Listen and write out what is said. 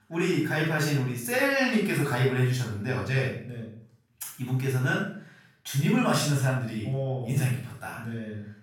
우리 가입하신 우리 셀님께서 가입을 해주셨는데 어제 네, 네. 이분께서는 주님을 마시는 사람들이 오, 인상 깊었다. 네.